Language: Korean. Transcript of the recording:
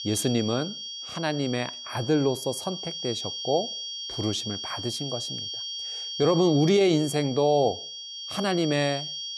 예수님은 하나님의 아들로서 선택되셨고, 부르심을 받으신 것입니다. 여러분, 우리의 인생도 하나님의